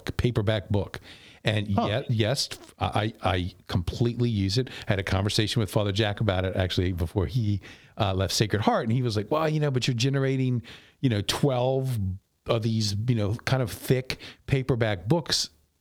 paperback book and oh. yet yes i i completely use it had a conversation with father jack about it actually before he uh, left sacred heart and he was like well you know but you're generating you know 12 of these you know kind of thick paperback books